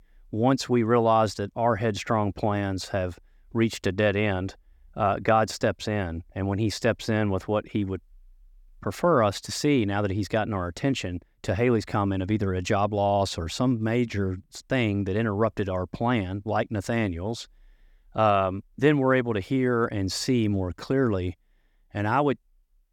once we realize that our headstrong plans have reached a dead end, uh, God steps in. And when He steps in with what He would prefer us to see now that He's gotten our attention to Haley's comment of either a job loss or some major thing that interrupted our plan, like Nathaniel's, um, then we're able to hear and see more clearly. And I would